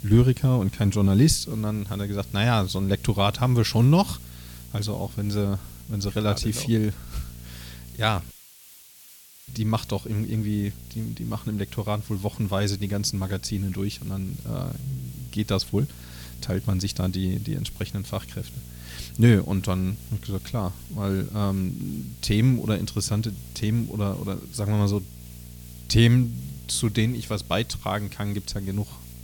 Lyriker und kein Journalist. Und dann hat er gesagt, naja, so ein Lektorat haben wir schon noch. Also auch wenn sie, wenn sie ja, relativ genau. viel ja. die macht doch irgendwie, die, die machen im Lektorat wohl wochenweise die ganzen Magazine durch und dann äh, geht das wohl, teilt man sich da die, die entsprechenden Fachkräfte. Nö, und dann habe ich gesagt, klar, weil ähm, Themen oder interessante Themen oder oder sagen wir mal so Themen, zu denen ich was beitragen kann, gibt es ja genug,